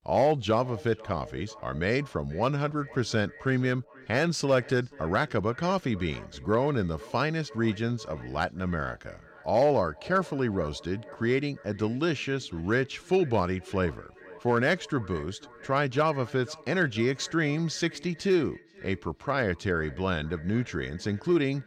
All JavaFit coffees are made from 100% premium, hand selected Arakaba coffee beans grown in the finest regions of Latin America. All are carefully roasted, creating a delicious, rich, full bodied flavor. For an extra boost, try JavaFit's Energy Extreme 62. A proprietary blend of nutrients, including